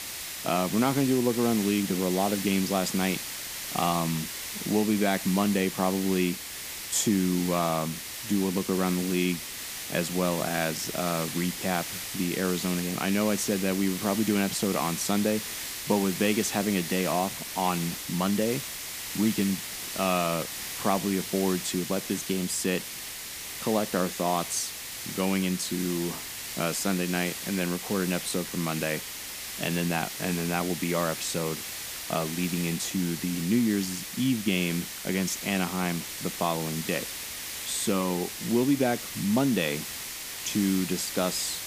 Uh, We're not going to do a look around the league. There were a lot of games last night. Um, We'll be back Monday probably to um, do a look around the league as well as uh, recap the Arizona game. I know I said that we would probably do an episode on Sunday, but with Vegas having a day off on Monday. We can uh, probably afford to let this game sit, collect our thoughts going into uh, Sunday night, and then record an episode for Monday, and then that and then that will be our episode uh, leading into the New Year's Eve game against Anaheim the following day. So we'll be back Monday to discuss